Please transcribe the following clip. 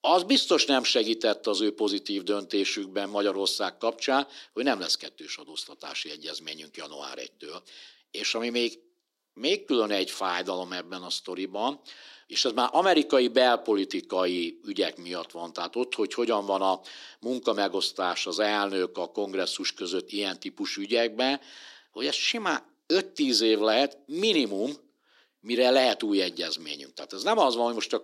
az biztos nem segített az ő pozitív döntésükben Magyarország kapcsán, hogy nem lesz kettős adóztatási egyezményünk január 1-től. És ami még, még külön egy fájdalom ebben a sztoriban, és ez már amerikai belpolitikai ügyek miatt van. Tehát ott, hogy hogyan van a munkamegosztás, az elnök, a kongresszus között ilyen típus ügyekben, hogy ez simán 5-10 év lehet minimum, mire lehet új egyezményünk. Tehát ez nem az van, hogy most